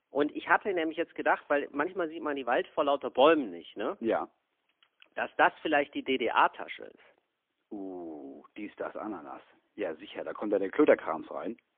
Und ich hatte nämlich jetzt gedacht, weil manchmal sieht man die Wald vor lauter Bäumen nicht, ne? Ja. Dass das vielleicht die dda tasche ist. Uh, die ist das Ananas. Ja, sicher, da kommt ja der Klöterkrams rein.